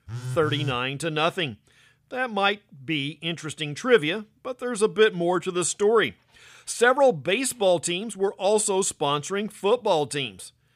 39 to nothing. That might be interesting trivia, but there's a bit more to the story several baseball teams were also sponsoring football teams